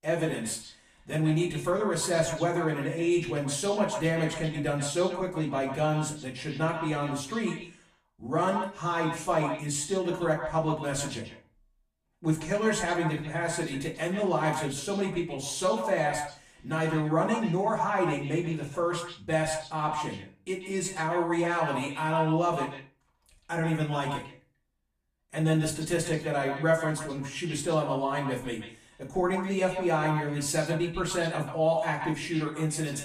evidence, then we need to further assess whether, in an age when so much damage can be done so quickly by guns that should not be on the street, run, hide, fight is still the correct public messaging. With killers having the capacity to end the lives of so many people so fast, neither running nor hiding may be the first best option. It is our reality. I don't love it. I don't even like it. And then the statistic that I referenced when she was still on the line with me: according to the FBI, nearly 70 percent of all active shooter incidents